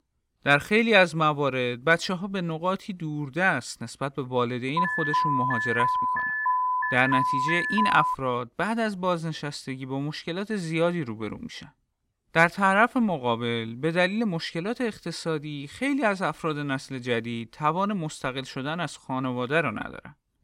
در خیلی از موارد بچه ها به نقاطی دوردست نسبت به والدین خودشون مهاجرت میکنند. در نتیجه این افراد بعد از بازنشستگی با مشکلات زیادی روبرو میشن. در طرف مقابل به دلیل مشکلات اقتصادی خیلی از افراد نسل جدید توان مستقل شدن از خانواده را ندارند